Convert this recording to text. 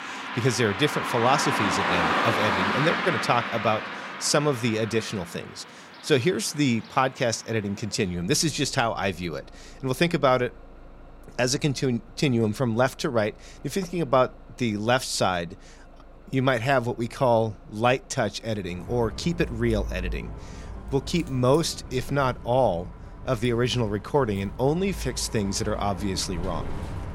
because there are different philosophies of editing, and then we're going to talk about some of the additional things. So here's the podcast editing continuum. This is just how I view it. And we'll think about it as a continu- continuum from left to right. If you're thinking about the left side, you might have what we call light touch editing or keep it real editing. We'll keep most, if not all, of the original recording and only fix things that are obviously wrong.